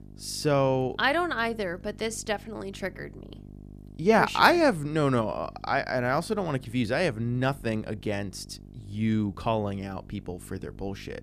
So I don't either, but this definitely triggered me. Yeah, sure. I have no no, I and I also don't want to confuse. I have nothing against you calling out people for their